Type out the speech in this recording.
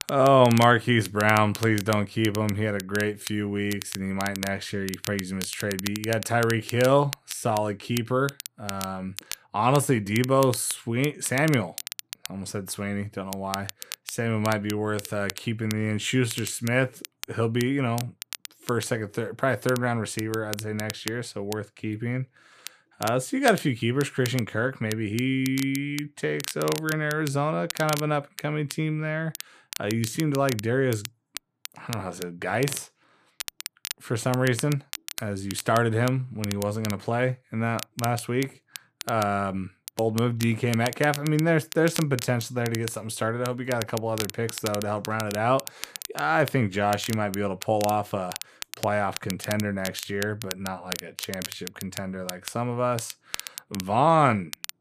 Oh, Marquise Brown, please don't keep him. He had a great few weeks, and he might next year you could probably use him as trade beat. You got Tyreek Hill, solid keeper. Um, honestly, Debo sweet Samuel almost said Sweeney. Don't know why. Samuel might be worth uh, keeping the in Schuster Smith. He'll be, you know, first, second, third, probably third-round receiver, I'd say next year, so worth keeping. Uh, so you got a few keepers. Christian Kirk, maybe he takes over in Arizona, kind of an up-and-coming team there. Uh, you seem to like Darius, I don't know how to say Geis, for some reason. As you started him when he wasn't going to play in that last week, um, bold move, DK Metcalf. I mean, there's there's some potential there to get something started. I hope you got a couple other picks though to help round it out. I think Josh, you might be able to pull off a playoff contender next year, but not like a championship contender like some of us. Vaughn,